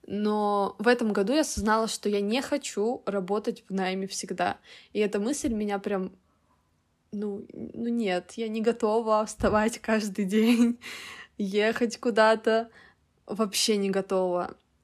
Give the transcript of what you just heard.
Но в этом году я осознала, что я не хочу работать в найме всегда. И эта мысль меня прям ну, ну нет, я не готова вставать каждый день, ехать куда-то, вообще не готова.